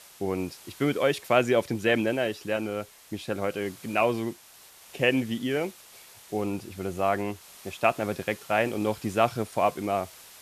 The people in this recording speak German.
Und ich bin mit euch quasi auf demselben Nenner. Ich lerne Michelle heute genauso kennen wie ihr. Und ich würde sagen, wir starten aber direkt rein und noch die Sache vorab immer.